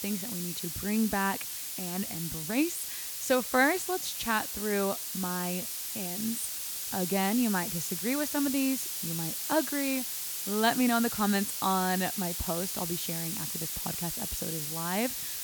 that we need to bring back and embrace. So, first, let's chat through my ins. Again, you might disagree with some of these, you might agree. Let me know in the comments on my post. I'll be sharing after this podcast episode is live.